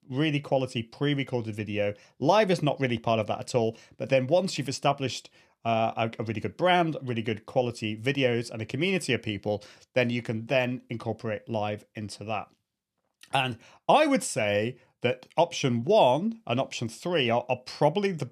really quality pre recorded video. Live is not really part of that at all. But then once you've established uh, a really good brand, really good quality videos, and a community of people, then you can then incorporate live into that. And I would say that option one and option three are, are probably the